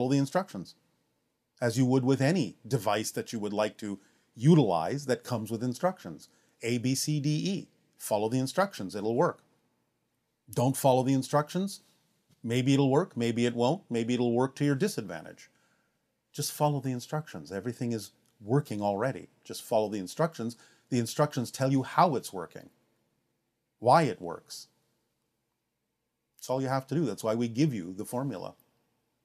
the instructions, as you would with any device that you would like to utilize that comes with instructions A, B, C, D, E. Follow the instructions. It'll work. Don't follow the instructions. Maybe it'll work. Maybe it won't. Maybe it'll work to your disadvantage. Just follow the instructions. Everything is. Working already. Just follow the instructions. The instructions tell you how it's working, why it works. That's all you have to do. That's why we give you the formula.